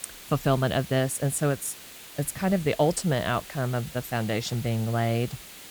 fulfillment of this, and so it's it's kind of the ultimate outcome of the foundation being laid.